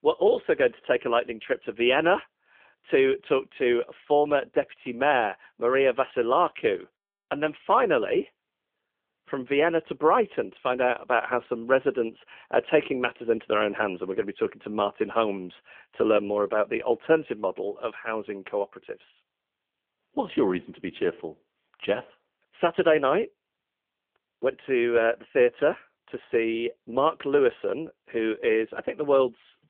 We're also going to take a lightning trip to Vienna to talk to former deputy mayor Maria Vasilaku. And then finally, from Vienna to Brighton to find out about how some residents are taking matters into their own hands. And we're going to be talking to Martin Holmes to learn more about the alternative model of housing cooperatives. What's your reason to be cheerful, Jeff? Saturday night went to uh, the theater to see Mark Lewison, who is I think the world's